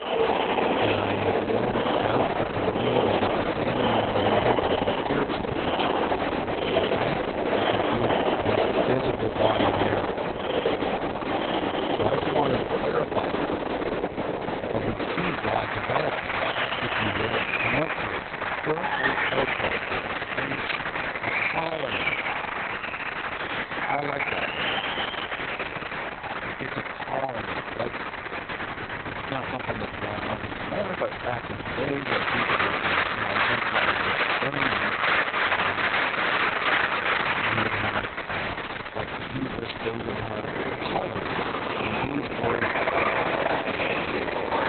and I have no doubt but to believe that it's the same when he's in heaven, in the spiritual dimension. Okay? He can do, he has a physical body there. So I just wanted to clarify that. But we see God developing, if you will, an outpost, an earthly outpost, an expansion, a colony. I like that word. It's a colony. Like, it's not something that's well known anymore but back in the day when people would be you know empires were expanding um, you would have um, like the english they would have colonies and these were